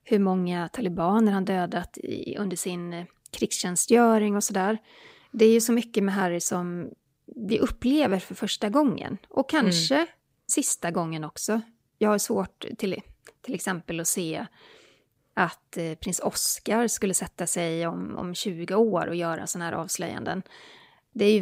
hur många talibaner han dödat i, under sin krigstjänstgöring och så där. Det är ju så mycket med Harry som vi upplever för första gången och kanske mm. sista gången också. Jag har svårt till, till exempel att se att prins Oscar skulle sätta sig om, om 20 år och göra sådana här avslöjanden. Det är ju